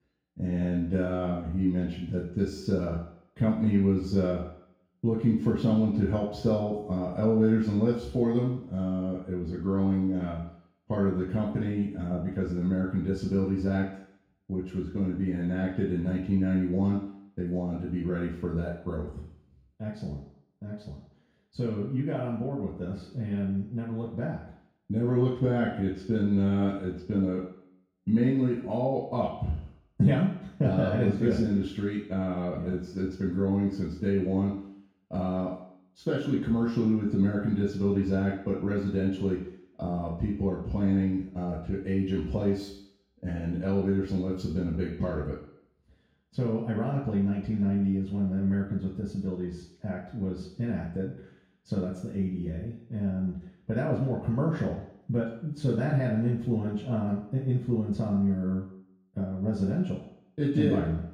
And uh, he mentioned that this uh, company was uh, looking for someone to help sell uh, elevators and lifts for them. Uh, it was a growing uh, part of the company uh, because of the American Disabilities Act which was going to be enacted in 1991, they wanted to be ready for that growth. Excellent, excellent. So you got on board with this and never looked back. Never looked back. It's been uh, it's been a mainly all up. Yeah, that is good. With this it. industry, uh, yeah. it's, it's been growing since day one, uh, especially commercially with the American Disabilities Act, but residentially, uh, people are planning uh, to age in place and elevators and lifts have been a big part of it. So, ironically, 1990 is when the Americans with Disabilities Act was enacted. So that's the ADA. And but that was more commercial. But so that had an influence on influence on your uh, residential environment. It did. Environment.